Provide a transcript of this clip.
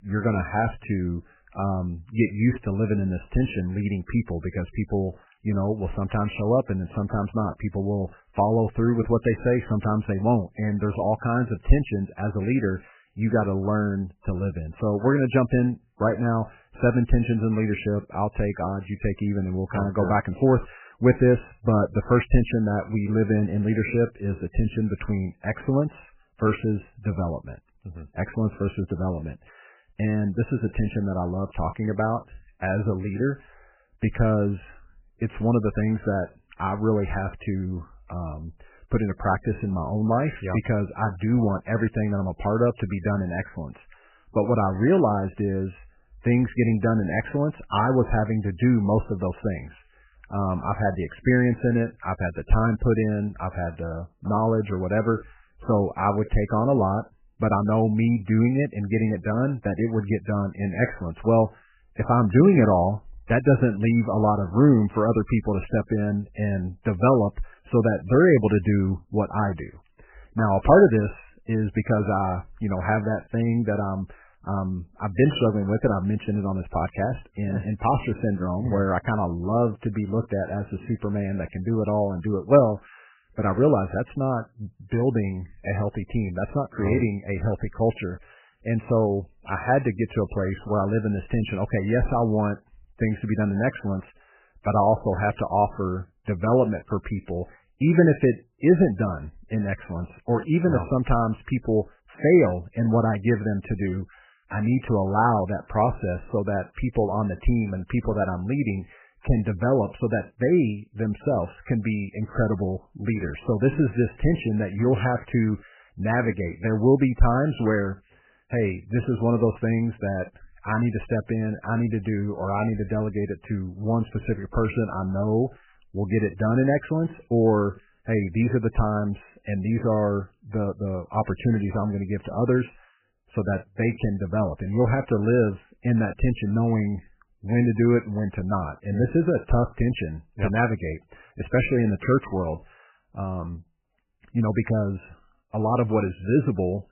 you're going to have to um, get used to living in this tension leading people because people you know will sometimes show up and then sometimes not people will follow through with what they say sometimes they won't and there's all kinds of tensions as a leader you got to learn to live in so we're going to jump in Right now, seven tensions in leadership. I'll take odds, you take even, and we'll kind of go good. back and forth with this. But the first tension that we live in in leadership is the tension between excellence versus development. Mm-hmm. Excellence versus development. And this is a tension that I love talking about as a leader because it's one of the things that I really have to um, put into practice in my own life yeah. because I do want everything that I'm a part of to be done in excellence. But what I realized is, things getting done in excellence i was having to do most of those things um, i've had the experience in it i've had the time put in i've had the knowledge or whatever so i would take on a lot but i know me doing it and getting it done that it would get done in excellence well if i'm doing it all that doesn't leave a lot of room for other people to step in and develop so that they're able to do what i do now a part of this is because i you know have that thing that i'm um, I've been struggling with it. I've mentioned it on this podcast in yeah. imposter syndrome, yeah. where I kind of love to be looked at as a superman that can do it all and do it well. But I realized that's not building a healthy team, that's not creating right. a healthy culture. And so I had to get to a place where I live in this tension. Okay, yes, I want things to be done in excellence, but I also have to offer development for people, even if it isn't done in excellence, or even you know. if sometimes people fail in what I give them to do. I need to allow that process so that people on the team and people that I'm leading can develop so that they themselves can be incredible leaders. So this is this tension that you'll have to navigate. There will be times where hey, this is one of those things that I need to step in, I need to do or I need to delegate it to one specific person I know will get it done in excellence or hey, these are the times and these are the the opportunities I'm going to give to others. So that they can develop, and you'll have to live in that tension, knowing when to do it and when to not. And yep. this is a tough tension yep. to navigate, especially in the church world, um, you know, because a lot of what is visible